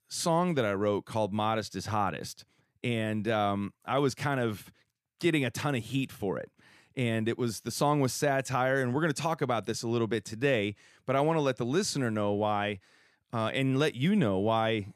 song that I wrote called "Modest Is Hottest," and um, I was kind of getting a ton of heat for it. And it was the song was satire. And we're going to talk about this a little bit today. But I want to let the listener know why uh, and let you know why